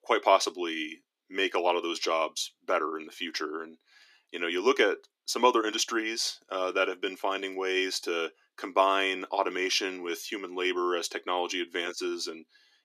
quite possibly make a lot of those jobs better in the future. And you know, you look at some other industries uh, that have been finding ways to combine automation with human labor as technology advances. And